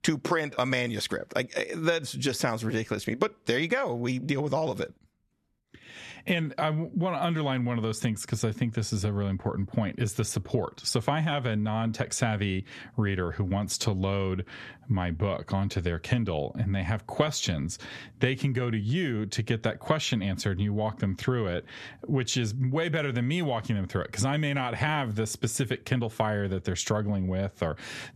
to print a manuscript like that just sounds ridiculous to me but there you go we deal with all of it and i want to underline one of those things cuz i think this is a really important point is the support so if i have a non tech savvy reader who wants to load my book onto their kindle and they have questions they can go to you to get that question answered and you walk them through it which is way better than me walking them through it because i may not have the specific kindle fire that they're struggling with or